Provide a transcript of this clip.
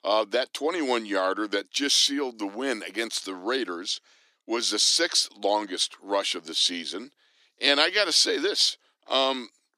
uh, that 21 yarder that just sealed the win against the Raiders was the sixth longest rush of the season. And I got to say